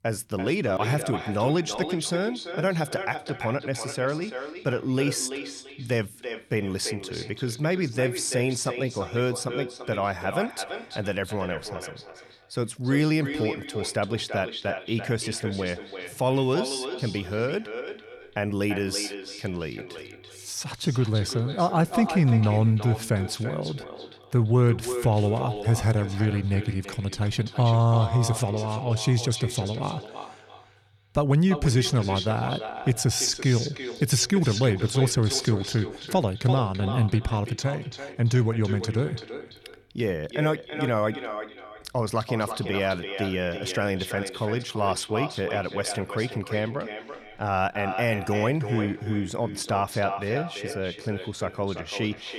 as the leader, I have to acknowledge the concern. I don't have to act upon it necessarily, but at least they've been listened to because maybe they've seen something or heard something that I haven't and that everyone else hasn't. So it's really important to establish that, that ecosystem where followers can be heard and leaders can lead. Such a good lesson. I think in non-defense world, the word follower has had a really negative connotation. Oh, he's a follower. or she's just a follower. But when you position it like that, it's a skill. It's a skill to lead, but it's also a skill to follow, command, and, and be part of a team and do what you're meant to do. Yeah, and I, you know, I, I was lucky enough to be out at the uh, Australian Defence College last week, uh, out at Western Creek in Canberra. Uh, and Anne Goyne, who, who's on staff out there, she's a clinical psychologist. She,